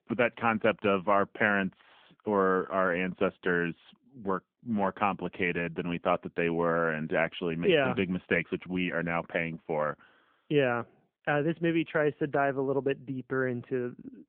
But that concept of our parents or our ancestors were more complicated than we thought that they were and actually made yeah. some big mistakes, which we are now paying for. Yeah. Uh, this movie tries to dive a little bit deeper into